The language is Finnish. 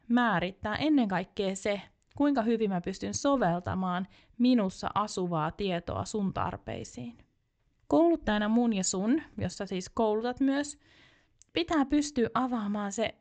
määrittää ennen kaikkea se, kuinka hyvin mä pystyn soveltamaan minussa asuvaa tietoa sun tarpeisiin kouluttajana mun ja sun, jossa siis koulutat myös, pitää pystyä avaamaan se